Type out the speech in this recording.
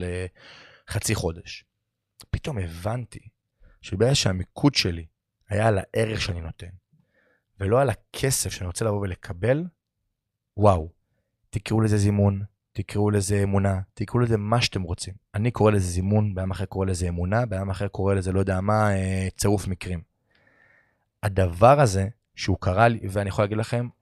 חצי חודש פתאום הבנתי שבעיה שהמיקוד שלי היה על הערך שאני נותן ולא על הכסף שאני רוצה לבוא ולקבל, וואו, תקראו לזה זימון, תקראו לזה אמונה, תקראו לזה מה שאתם רוצים. אני קורא לזה זימון, בים אחר קורא לזה אמונה, בים אחר קורא לזה לא יודע מה, צירוף מקרים. הדבר הזה שהוא קרה לי, ואני יכול להגיד לכם,